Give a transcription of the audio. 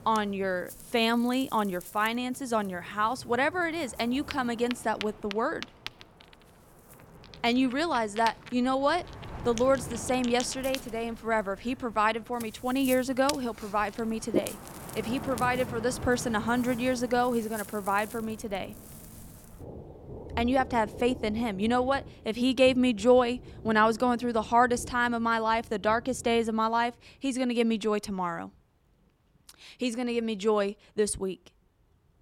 on your family, on your finances, on your house, whatever it is and you come against that with the word and you realize that you know what? The Lord's the same yesterday, today, and forever. If He provided for me 20 years ago, He'll provide for me today. If He provided for this person 100 years ago, He's going to provide for me today. And you have to have faith in Him. You know what? If He gave me joy when I was going through the hardest time of my life, the darkest days of my life, He's going to give me joy tomorrow. He's going to give me joy this week.